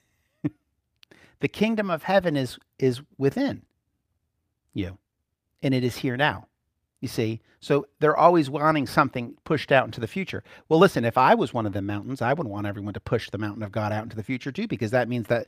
the kingdom of heaven is is within you. And it is here now. You see, so they're always wanting something pushed out into the future. Well, listen, if I was one of the mountains, I wouldn't want everyone to push the mountain of God out into the future too because that means that